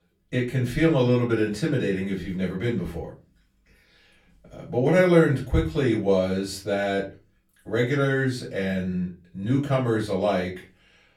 it can feel a little bit intimidating if you've never been before. But what I learned quickly was that regulars and newcomers alike